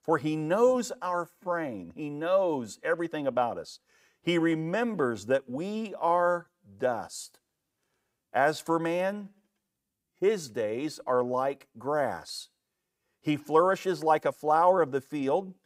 For he knows our frame, he knows everything about us. He remembers that we are dust. As for man, his days are like grass. He flourishes like a flower of the field,